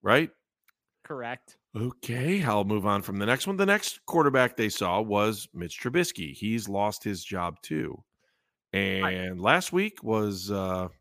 right? Correct. Okay, I'll move on from the next one. The next quarterback they saw was Mitch Trubisky. He's lost his job too and last week was